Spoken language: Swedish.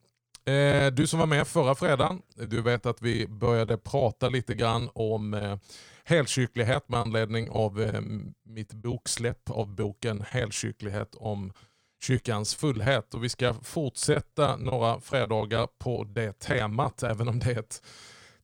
Eh, du som var med förra fredagen, du vet att vi började prata lite grann om eh, helkyrklighet med anledning av mitt boksläpp av boken Helkyrklighet om kyrkans fullhet. Och vi ska fortsätta några fredagar på det temat, även om det är